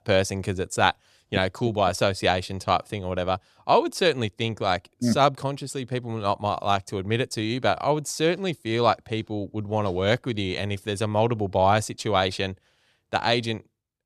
person because it's that, you know, cool by association type thing or whatever. I would certainly think like yeah. subconsciously people might like to admit it to you, but I would certainly feel like people would want to work with you. And if there's a multiple buyer situation, the agent –